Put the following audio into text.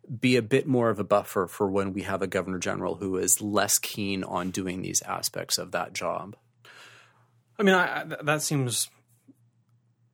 be a bit more of a buffer for when we have a governor general who is less keen on doing these aspects of that job. I mean, I, I, that seems